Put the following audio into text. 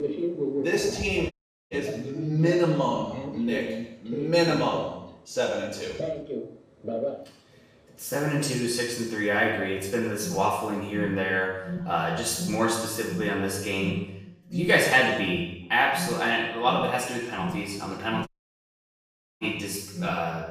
This team is minimum, Nick, minimum seven and two. Seven and two, six and three. I agree. It's been this waffling here and there. Uh, just more specifically on this game, you guys had to be absolutely. And a lot of it has to do with penalties on um, the penalty. Dis,